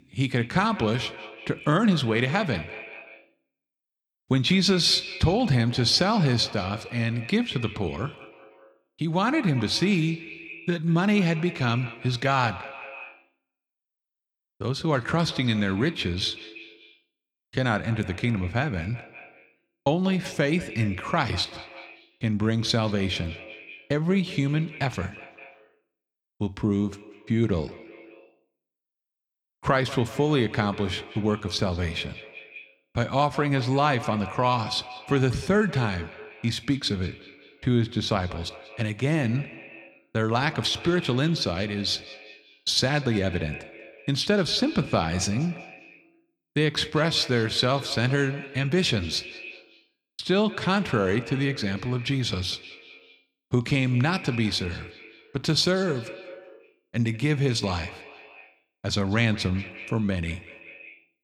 he could accomplish to earn his way to heaven. When Jesus told him to sell his stuff and give to the poor, he wanted him to see that money had become his God. Those who are trusting in their riches cannot enter the kingdom of heaven. Only faith in Christ can bring salvation. Every human effort. Will prove futile. Christ will fully accomplish the work of salvation by offering his life on the cross for the third time he speaks of it to his disciples. And again, their lack of spiritual insight is sadly evident. Instead of sympathizing, they express their self centered ambitions, still contrary to the example of Jesus, who came not to be served, but to serve. And to give his life as a ransom for many.